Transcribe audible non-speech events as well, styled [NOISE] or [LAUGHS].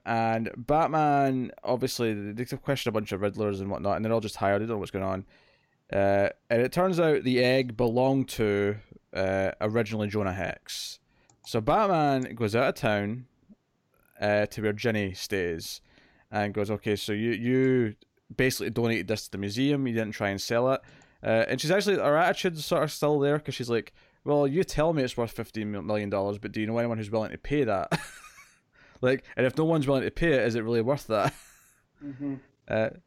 And Batman obviously they question a bunch of Riddlers and whatnot, and they're all just hired. They don't know what's going on. Uh, and it turns out the egg belonged to uh originally Jonah Hex. So Batman goes out of town, uh, to where Jenny stays, and goes, "Okay, so you you." basically donated this to the museum he didn't try and sell it uh, and she's actually our attitude sort of still there because she's like well you tell me it's worth 15 million dollars but do you know anyone who's willing to pay that [LAUGHS] like and if no one's willing to pay it is it really worth that mm-hmm.